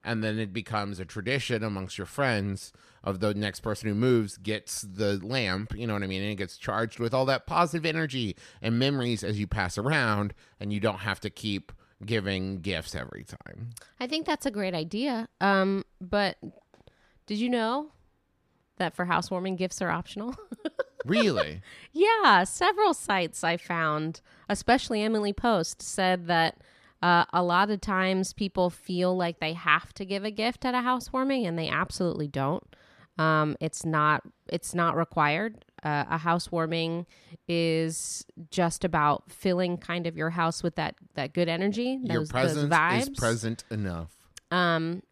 And then it becomes a tradition amongst your friends of the next person who moves gets the lamp, you know what I mean? And it gets charged with all that positive energy and memories as you pass around and you don't have to keep giving gifts every time. I think that's a great idea. Um, but did you know that for housewarming gifts are optional? really yeah several sites i found especially emily post said that uh, a lot of times people feel like they have to give a gift at a housewarming and they absolutely don't um, it's not it's not required uh, a housewarming is just about filling kind of your house with that that good energy those, your presence those vibes. is present enough um